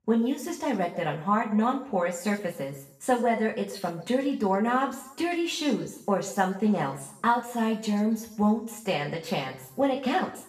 when used as directed on hard, non-porous surfaces. So whether it's from dirty doorknobs, dirty shoes, or something else, outside germs won't stand a chance. When it counts,